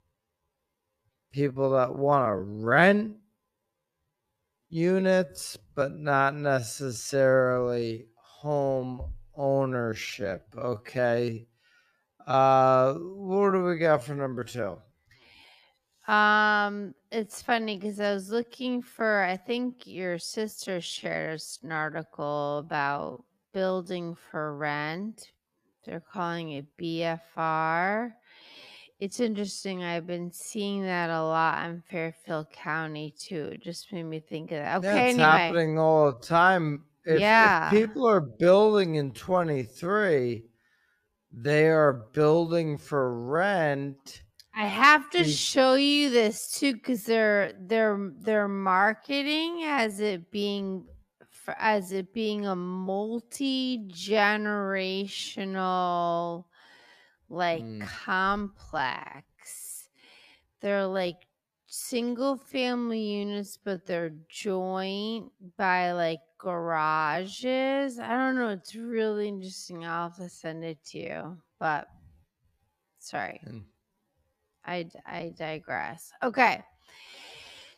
people that want to rent units, but not necessarily home ownership. Okay. Uh, what do we got for number two? Um, it's funny because I was looking for. I think your sister shared us an article about building for rent. They're calling it BFR. It's interesting. I've been seeing that a lot in Fairfield County too. It just made me think of that okay, That's anyway. happening all the time. If, yeah, if people are building in 23. They are building for rent. I have to Be- show you this too because they're they're they're marketing as it being as it being a multi generational like mm. complex. They're like single family units, but they're joint by like garages. I don't know. It's really interesting. I'll have to send it to you. But sorry. And- I, I digress. Okay.